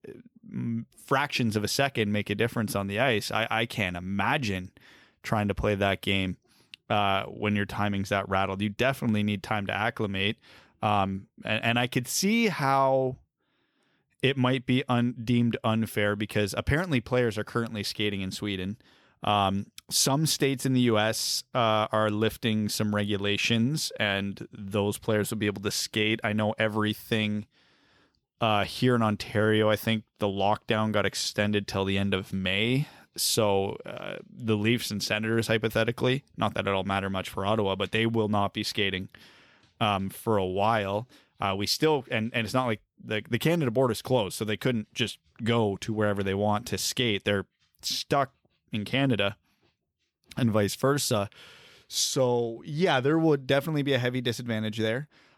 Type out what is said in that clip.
fractions of a second make a difference on the ice, I, I can't imagine trying to play that game uh, when your timing's that rattled. You definitely need time to acclimate. Um, and, and I could see how. It might be un- deemed unfair because apparently players are currently skating in Sweden. Um, some states in the US uh, are lifting some regulations, and those players will be able to skate. I know everything uh, here in Ontario, I think the lockdown got extended till the end of May. So uh, the Leafs and Senators, hypothetically, not that it'll matter much for Ottawa, but they will not be skating um, for a while. Uh, we still and and it's not like the, the canada board is closed so they couldn't just go to wherever they want to skate they're stuck in canada and vice versa so yeah there would definitely be a heavy disadvantage there